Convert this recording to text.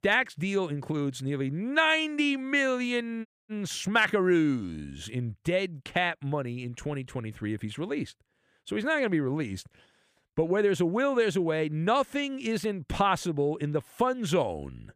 Dak's deal includes nearly 90 million smackaroos in dead cap money in 2023 if he's released. So he's not going to be released. But where there's a will, there's a way. Nothing is impossible in the fun zone